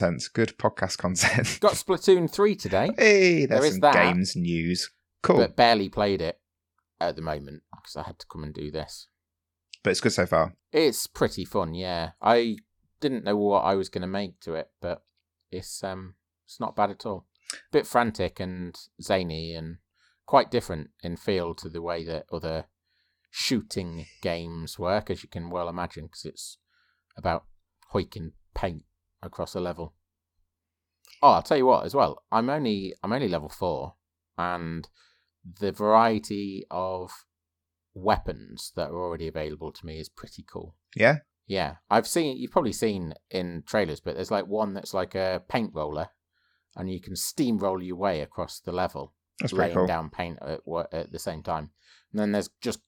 Good podcast content. Got Splatoon three today. Hey, there's there is some that games news. Cool. But Barely played it at the moment because i had to come and do this but it's good so far it's pretty fun yeah i didn't know what i was going to make to it but it's um it's not bad at all a bit frantic and zany and quite different in feel to the way that other shooting games work as you can well imagine because it's about hoiking paint across a level oh i'll tell you what as well i'm only i'm only level four and the variety of weapons that are already available to me is pretty cool yeah yeah i've seen you've probably seen in trailers but there's like one that's like a paint roller and you can steamroll your way across the level that's laying cool. down paint at, at the same time and then there's just